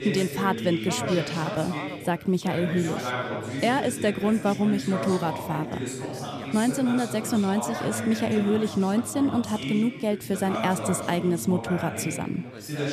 den Fahrtwind gespürt habe«, sagt Michael Höhlich. Er ist der Grund, warum ich Motorrad fahre. 1996 ist Michael Höhlich 19 und hat genug Geld für sein erstes eigenes Motorrad zusammen.